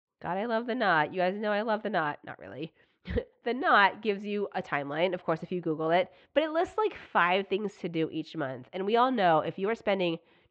God, I love the knot. You guys know I love the knot. Not really. the knot gives you a timeline, of course, if you Google it, but it lists like five things to do each month. And we all know if you are spending